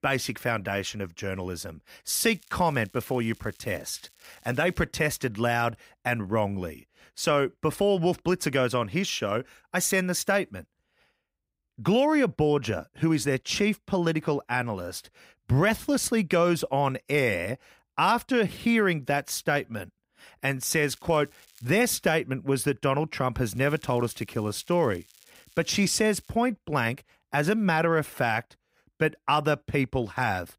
basic foundation of journalism seek comment before you protest. And they protested loud and wrongly. So before Wolf Blitzer goes on his show, I send the statement. Gloria Borger, who is their chief political analyst, breathlessly goes on air after hearing that statement and says, quote, their statement was that Donald Trump has never told us to kill a story. But she says point blank, as a matter of fact, but other people have.